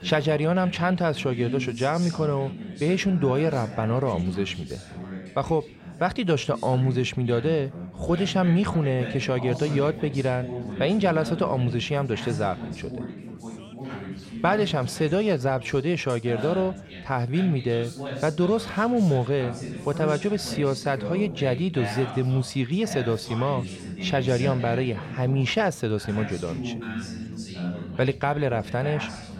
شجریان هم چند تا از شاگرداش رو جمع میکنه و بهشون دعای ربنا رو آموزش میده. و خب وقتی داشته آموزش میداده خودش هم میخونه که شاگردا یاد بگیرن و این جلسات آموزشی هم داشته ضبط میشده بعدش هم صدای ضبط شده شاگردار رو تحویل میده و درست همون موقع با توجه به سیاست های جدید و ضد موسیقی صدا سیما، شجریان برای همیشه از صدا سیما جدا میشه ولی قبل رفتنش